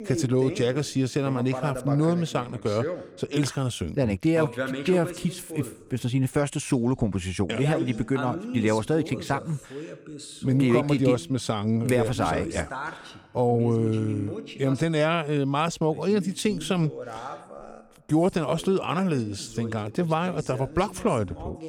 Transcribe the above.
kataloget. Jack og siger, selvom man ikke har haft noget med sang at gøre, så elsker han at synge. Det er, ikke. Det er, jo, det er Kids hvis siger, den første solo-komposition. Ja. Det er her, hvor de begynder, de laver stadig ting sammen. Men nu kommer de det, også med sangen. Hver for sig, ja. Og øh, jamen, den er meget smuk. Og en af de ting, som gjorde, at den også lød anderledes dengang, det var jo, at der var blokfløjte på.